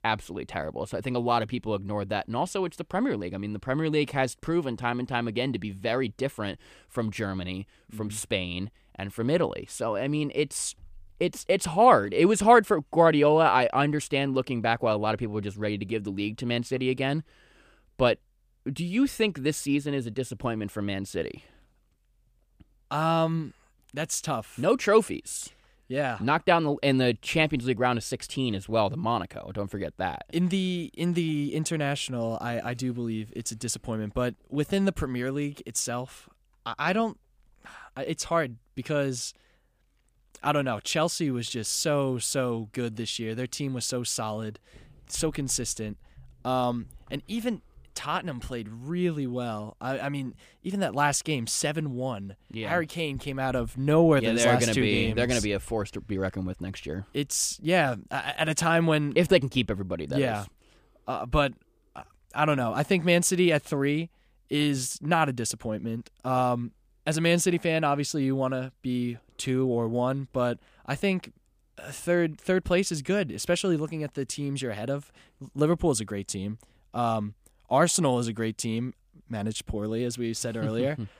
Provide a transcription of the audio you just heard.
absolutely terrible so I think a lot of people ignored that and also it's the premier league I mean the premier league has proven time and time again to be very different from Germany from mm-hmm. Spain and from Italy so I mean it's it's it's hard. It was hard for Guardiola. I understand looking back. While a lot of people were just ready to give the league to Man City again, but do you think this season is a disappointment for Man City? Um, that's tough. No trophies. Yeah, knocked down the in the Champions League round of sixteen as well the Monaco. Don't forget that in the in the international. I I do believe it's a disappointment. But within the Premier League itself, I, I don't. It's hard because. I don't know. Chelsea was just so so good this year. Their team was so solid, so consistent. Um, And even Tottenham played really well. I, I mean, even that last game, seven one. Yeah. Harry Kane came out of nowhere. Yeah. They are last gonna two be, games. They're going to be. They're going to be a force to be reckoned with next year. It's yeah. At a time when if they can keep everybody. That yeah. Yeah. Uh, but I don't know. I think Man City at three is not a disappointment. Um As a Man City fan, obviously you want to be. Two or one, but I think third third place is good, especially looking at the teams you're ahead of. Liverpool is a great team. Um, Arsenal is a great team. Managed poorly, as we said earlier.